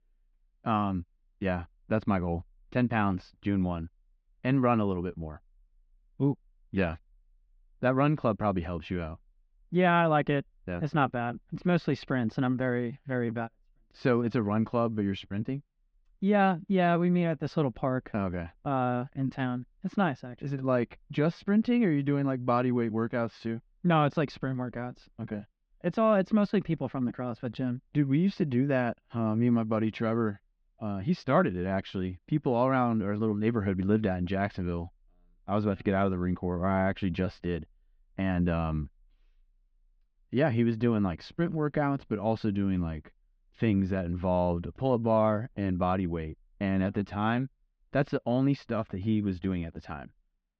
um, yeah, that's my goal: ten pounds, June one, and run a little bit more. Ooh, yeah, that run club probably helps you out. Yeah, I like it. Yeah. it's not bad. It's mostly sprints, and I'm very, very bad. So it's a run club, but you're sprinting. Yeah, yeah. We meet at this little park. Okay. Uh, in town, it's nice actually. Is it like just sprinting, or are you doing like body weight workouts too? No, it's like sprint workouts. Okay. It's all. It's mostly people from the CrossFit gym. Dude, we used to do that. Uh, me and my buddy Trevor, uh, he started it actually. People all around our little neighborhood we lived at in Jacksonville. I was about to get out of the Marine Corps, or I actually just did, and um, yeah, he was doing like sprint workouts, but also doing like things that involved a pull up bar and body weight. And at the time, that's the only stuff that he was doing at the time.